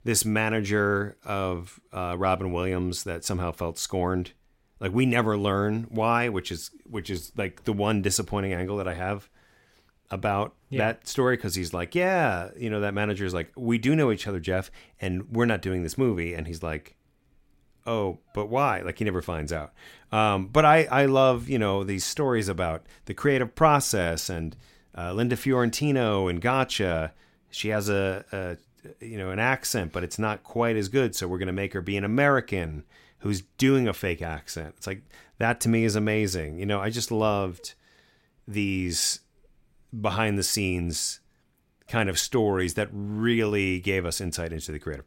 this manager of uh, robin williams that somehow felt scorned like we never learn why which is which is like the one disappointing angle that i have About that story, because he's like, yeah, you know, that manager is like, we do know each other, Jeff, and we're not doing this movie. And he's like, oh, but why? Like, he never finds out. Um, But I, I love you know these stories about the creative process and uh, Linda Fiorentino and Gotcha. She has a a, you know an accent, but it's not quite as good. So we're going to make her be an American who's doing a fake accent. It's like that to me is amazing. You know, I just loved these behind the scenes kind of stories that really gave us insight into the